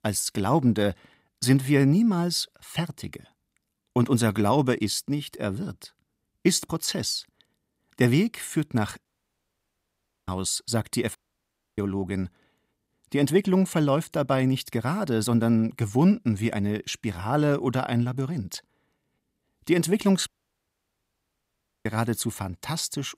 Als Glaubende sind wir niemals fertige, und unser Glaube ist nicht erwirrt, ist Prozess. Der Weg führt nach hinaus, sagt die evangelische Theologin. Die Entwicklung verläuft dabei nicht gerade, sondern gewunden wie eine Spirale oder ein Labyrinth. Die Entwicklungsmöglichkeiten geradezu fantastisch